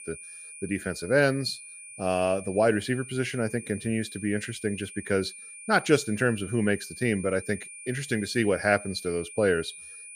the the defensive ends uh, the wide receiver position i think continues to be interesting just because not just in terms of who makes the team but i think interesting to see what happens to those players